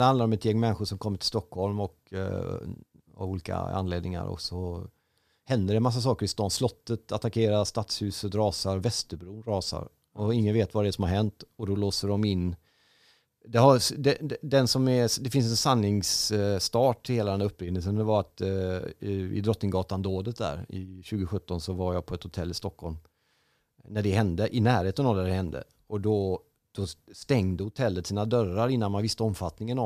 handlar om ett gäng människor som kommer till Stockholm och av olika anledningar och så händer det en massa saker i stan. Slottet attackeras, stadshuset rasar, Västerbro rasar. Och ingen vet vad det är som har hänt och då låser de in. Det, har, det, den som är, det finns en sanningsstart till hela den upprinnelsen. Det var att i Drottninggatan-dådet där i 2017 så var jag på ett hotell i Stockholm när det hände, i närheten av det där det hände. Och då, då stängde hotellet sina dörrar innan man visste omfattningen